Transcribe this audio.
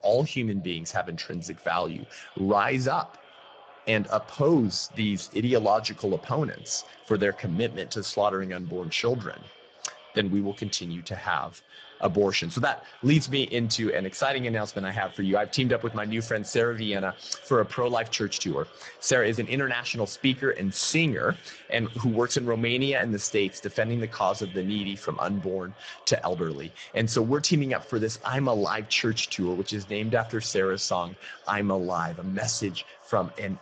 all human beings have intrinsic value, rise up and oppose these ideological opponents for their commitment to slaughtering unborn children, then we will continue to have. Abortion. So that leads me into an exciting announcement I have for you. I've teamed up with my new friend Sarah Vienna for a pro life church tour. Sarah is an international speaker and singer and who works in Romania and the States defending the cause of the needy from unborn to elderly. And so we're teaming up for this I'm Alive church tour, which is named after Sarah's song, I'm Alive, a message from an